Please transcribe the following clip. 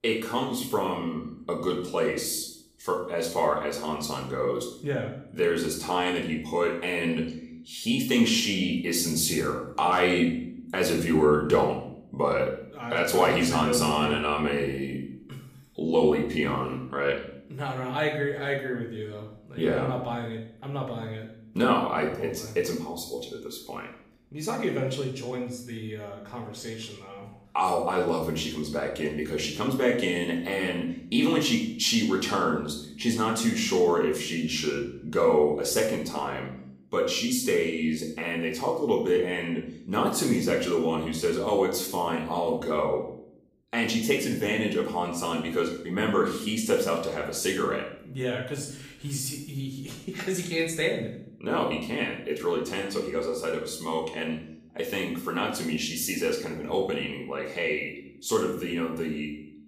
It comes from a good place for as far as hansan goes yeah there's this time that he put and he thinks she is sincere i as a viewer don't but that's I, why I he's hansan and i'm a lowly peon right no no i agree i agree with you though like, yeah i'm not buying it i'm not buying it no i it's it's impossible to at this point Misaki eventually joins the uh conversation though Oh, I love when she comes back in because she comes back in and even when she she returns, she's not too sure if she should go a second time, but she stays and they talk a little bit and Natsumi is actually the one who says, Oh, it's fine, I'll go. And she takes advantage of Hansan, because remember, he steps out to have a cigarette. Yeah, cause hes he, he 'cause he can't stand it. No, he can't. It's really tense, so he goes outside of a smoke and I think for Natsumi, she sees it as kind of an opening, like, "Hey, sort of the you know the